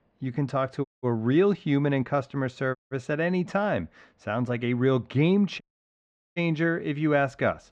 You can talk to a real human in customer service at any time. Sounds like a real game changer if you ask us.